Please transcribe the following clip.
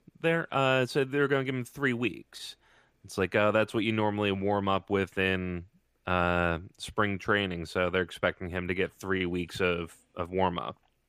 there uh said they were going to give him 3 weeks. It's like oh uh, that's what you normally warm up with in uh, spring training. So they're expecting him to get 3 weeks of of warm up.